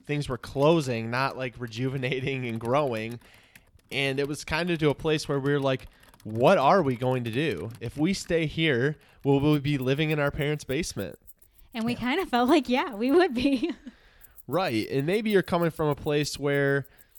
things were closing not like rejuvenating and growing and it was kind of to a place where we were like what are we going to do? If we stay here, will we be living in our parents' basement? And we yeah. kind of felt like, yeah, we would be right. And maybe you're coming from a place where